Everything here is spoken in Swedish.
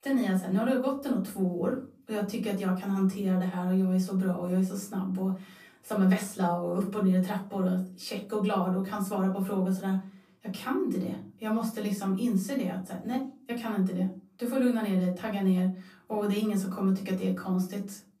i att så här, nu har det gått en och två år och jag tycker att jag kan hantera det här och jag är så bra och jag är så snabb och som en vässla och upp och ner i trappor och käck och glad och kan svara på frågor. Så där. Jag kan inte det. Jag måste liksom inse det. att så här, Nej, jag kan inte det. Du får lugna ner dig, tagga ner. Och det är Ingen som kommer tycka att det är konstigt,